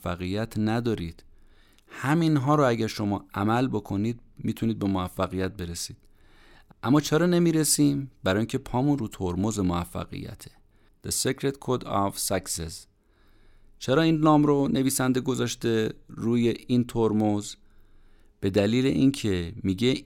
ندارید همین ها رو اگر شما عمل بکنید میتونید به موفقیت برسید اما چرا نمیرسیم؟ برای اینکه پامون رو ترمز موفقیته The Secret Code of Success چرا این نام رو نویسنده گذاشته روی این ترمز؟ به دلیل اینکه میگه